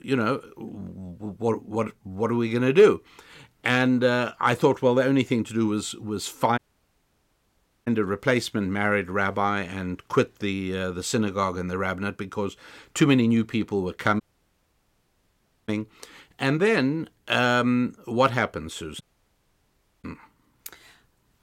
you know, what what, what are we going to do? and uh, i thought well the only thing to do was, was find a replacement married rabbi and quit the uh, the synagogue and the rabbinate because too many new people were coming and then um, what happened susan